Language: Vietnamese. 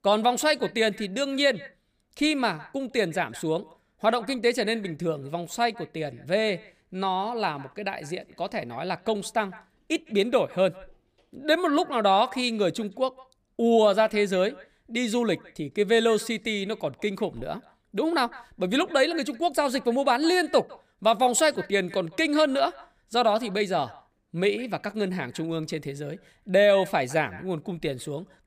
Còn vòng xoay của tiền thì đương nhiên Khi mà cung tiền giảm xuống Hoạt động kinh tế trở nên bình thường Vòng xoay của tiền V Nó là một cái đại diện có thể nói là công tăng Ít biến đổi hơn Đến một lúc nào đó khi người Trung Quốc ùa ra thế giới Đi du lịch thì cái velocity nó còn kinh khủng nữa Đúng không nào? Bởi vì lúc đấy là người Trung Quốc giao dịch và mua bán liên tục Và vòng xoay của tiền còn kinh hơn nữa do đó thì bây giờ mỹ và các ngân hàng trung ương trên thế giới đều phải giảm nguồn cung tiền xuống